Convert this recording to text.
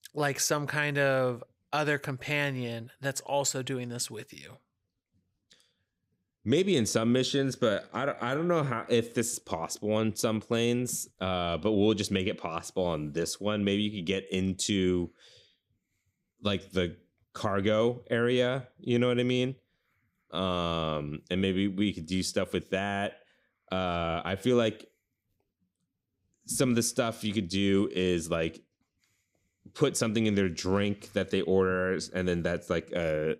like some kind of other companion that's also doing this with you. Maybe in some missions, but I don't, I don't know how if this is possible on some planes. Uh, but we'll just make it possible on this one. Maybe you could get into like the cargo area. You know what I mean? Um, and maybe we could do stuff with that. Uh, I feel like some of the stuff you could do is like. Put something in their drink that they order, and then that's like uh